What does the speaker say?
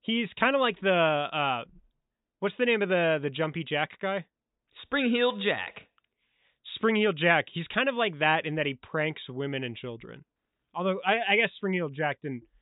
He's kind of like the uh, what's the name of the the jumpy jack guy? Spring Heeled Jack. Spring Heeled Jack. He's kind of like that in that he pranks women and children. Although I, I guess Spring Heeled Jack didn't